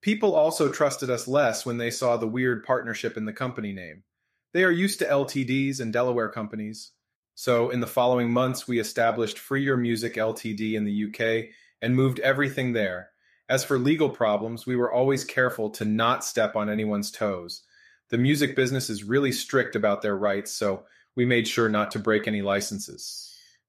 People also trusted us less when they saw the weird partnership in the company name. They are used to LTDs and Delaware companies. So in the following months we established Free Your Music LTD in the UK and moved everything there. As for legal problems, we were always careful to not step on anyone's toes. The music business is really strict about their rights so we made sure not to break any licenses,